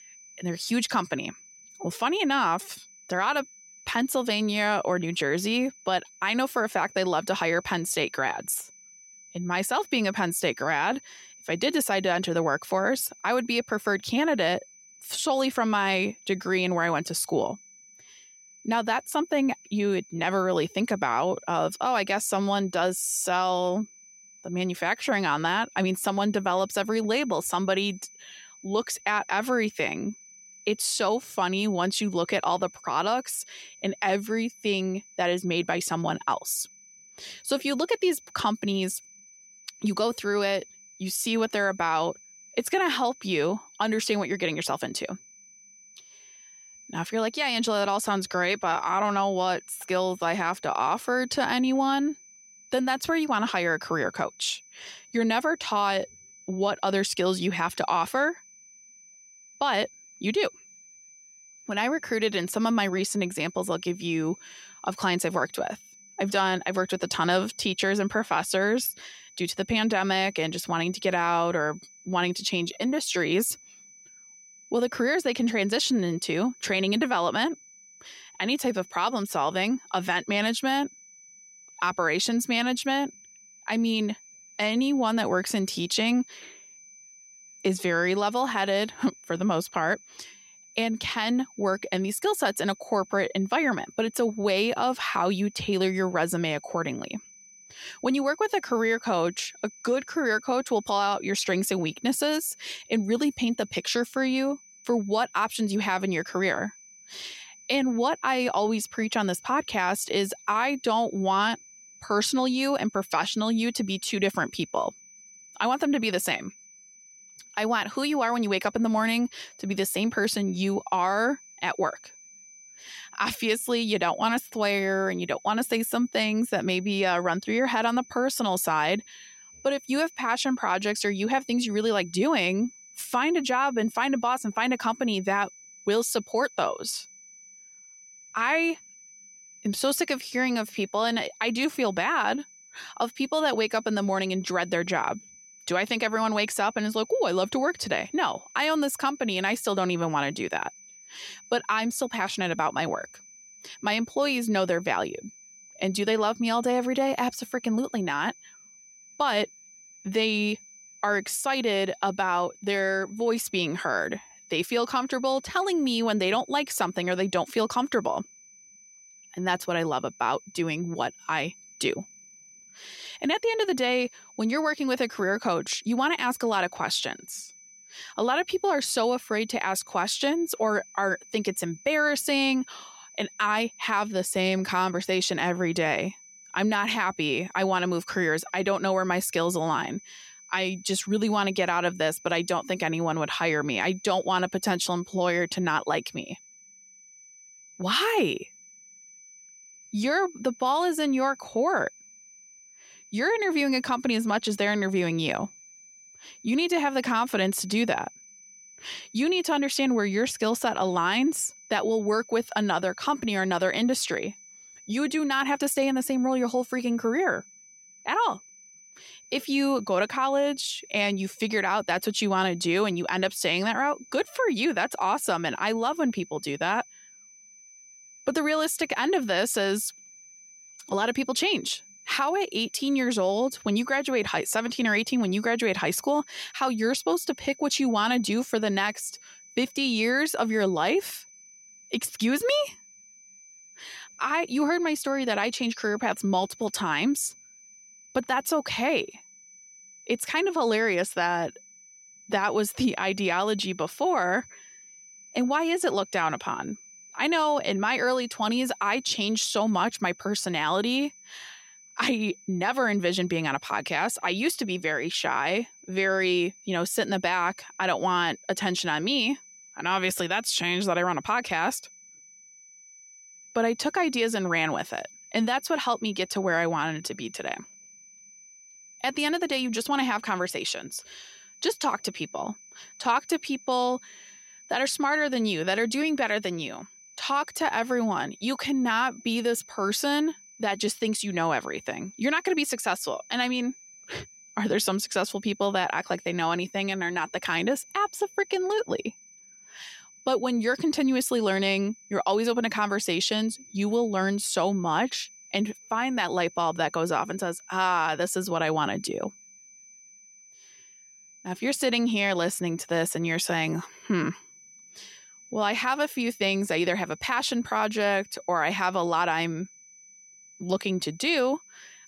And they're a huge company. Well, funny enough, they're out of Pennsylvania or New Jersey, but I know for a fact they love to hire Penn State grads. And myself being a Penn State grad, if I did decide to enter the workforce, I would be a preferred candidate solely from my degree and where I went to school. Now that's something you would never really think about of oh I guess someone does sell the manufacturing on that. I mean someone develops every label, somebody looks at everything. It's so funny once you look at all the products and everything that is made by someone else. So if you look at these companies, you go through it, you see what they're about. It's going to help you understand what you're getting yourself into. Now, if you're like, yeah, Angela, that all sounds great, but I don't know what skills I have to offer to anyone, then that's where you want to hire a career coach. You're never taught what other skills you have to offer, but you do. When I recruited, and some of my recent examples I'll give you of clients I've worked with. I've done I've worked with a ton of teachers and professors due to the pandemic and just wanting to get out or wanting to change industries. Well, the careers they can transition into, training and development, any type of problem solving, event management, operations management, I mean, anyone that works in teaching is very level-headed for the most part. And can work in these skill sets in a corporate environment, but it's a way of how you tailor your resume accordingly. When you work with a career coach, a good career coach will pull out your strengths and weaknesses and really paint the picture for you for what options you have in your career. And what I always preach on this podcast is I don't want personal you and professional you to be two different people, I want them to be the same. I want who you are when you wake up in the morning to be the same person you are at work. Obviously, you don't want to swear and you don't want to say some things that maybe uh, run through your head on the personal side. But if you have passion projects or you have things you really like doing, find a job and find a boss and find a company that will support those. I am so sick of hearing of people, and I do feel bad, of people that wake up in the morning and dread their job. Do I think everyone wakes up and is like, oh, I love to work today? No, I own this company and I still don't even want to do that. But I'm still passionate about my work. My employees know they're valued. And do they love me all day every day? Absolutely not. But they are excited about their voice being heard. They feel comfortable telling me when they don't like something or they don't feel comfortable. And that's what I love about doing what I do and at the end of the day when you're working with a career coach you want to ask a lot of questions a lot of people are so afraid to ask questions or are, think it's embarrassing and i have the same conversation every day i'm not happy i want to move careers i don't know where my skills align i just really want to get out of this but i don't think anyone would hire me i don't want a potential employer to not like me why you're the ball is in your court you're interviewing a company as much as they're interviewing you. You need to have the confidence to do that. You need to understand where your skill set aligns that will work with another company or another industry. You do not have to stay in the same role your whole freaking career at all. If you go to college and you figured out that's what you want to do and you end up staying that route, good for you. That's awesome. And I love when people do that. But the realistic end of this is a lot of people change. How at 18 years old, when you graduate high 17 or 18, when you graduate high school, how you're supposed to pick what you want to do for the next 50 years of your life? Excuse me? I you heard my story that I changed career paths multiple times, but that's okay. It's kind of hilarious that that was the ideology before. And why is it looked down upon? I know in my early 20s, I changed so much my personality. I never envisioned being on a podcast. I used to be very shy, very, you know, sit in the back. I don't want attention on me. And obviously, that's changed that I run a podcast. But I took ideas and ran with it. And that's what helped me get to where I wanted to be today. At the end of the day, you just want to have conversations. Just talk to people. Talk to people that are smarter than you, that are doing better than you. Talk to everyone. You cannot be this person. That just thinks you know everything. You're not gonna be successful. And I mean, are there some successful people that act like they know anything and are not the kindest? freaking Absolutely. But when you're continuously learning, you're always open to conversations, you will learn so much and find that light bulb that goes off and says, Ah, this is what I wanna do. Now, if you're sitting here listening to this and you're saying, Hmm, well, I have a few things. I either have a passion project or I have a lot I'm Looking to do.